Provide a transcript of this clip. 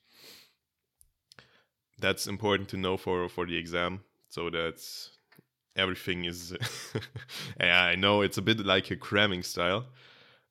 that's important to know for for the exam so that everything is i know it's a bit like a cramming style